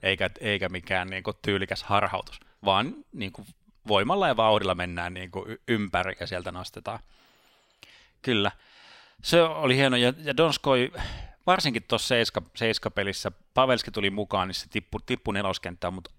eikä, eikä mikään niin kuin tyylikäs harhautus, vaan niin kuin voimalla ja vauhdilla mennään niin kuin ympäri ja sieltä nostetaan. Kyllä. Se oli hieno, ja, ja Donskoi, varsinkin tuossa Seiska, seiskapelissä, Pavelski tuli mukaan, niin se tippui tippu neloskenttään, mutta